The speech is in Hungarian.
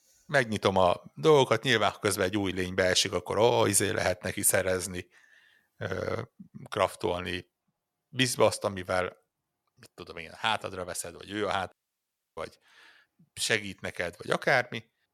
megnyitom a dolgokat, nyilván, közben egy új lény beesik, akkor az izé, lehet neki szerezni, kraftolni biztba azt, amivel mit tudom én, hátadra veszed, vagy ő a hátadra vagy segít neked, vagy akármi,